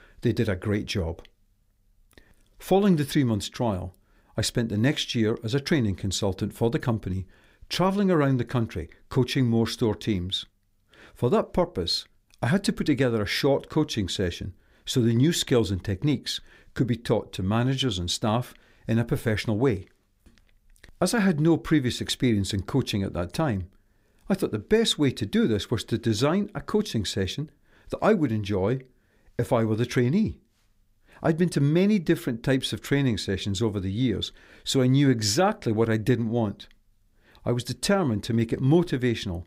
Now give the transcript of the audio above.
they did a great job. following the three months trial i spent the next year as a training consultant for the company travelling around the country coaching more store teams for that purpose. I had to put together a short coaching session so the new skills and techniques could be taught to managers and staff in a professional way. As I had no previous experience in coaching at that time, I thought the best way to do this was to design a coaching session that I would enjoy if I were the trainee. I'd been to many different types of training sessions over the years, so I knew exactly what I didn't want. I was determined to make it motivational,